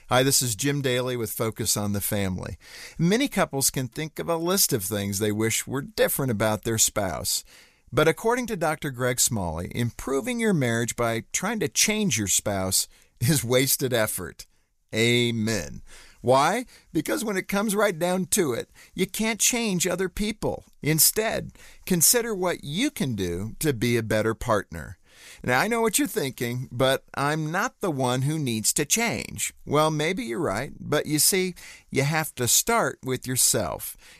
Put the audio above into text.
Hi, this is Jim Daly with Focus on the Family. Many couples can think of a list of things they wish were different about their spouse. But according to Dr. Greg Smalley, improving your marriage by trying to change your spouse is wasted effort. Amen. Why? Because when it comes right down to it, you can't change other people. Instead, consider what you can do to be a better partner. Now, I know what you're thinking, but I'm not the one who needs to change. Well, maybe you're right, but you see, you have to start with yourself.